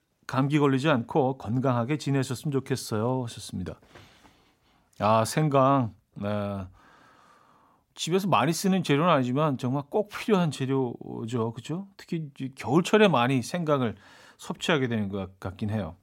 감기 걸리지 않고 건강하게 지내셨으면 좋겠어요. 하셨습니다. 아, 생강 네. 집에서 많이 쓰는 재료는 아니지만 정말 꼭 필요한 재료죠, 그렇죠? 특히 겨울철에 많이 생강을 섭취하게 되는 것 같긴 해요